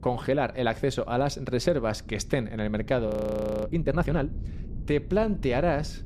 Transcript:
congelar el acceso a las reservas que estén en el mercado internacional, te plantearás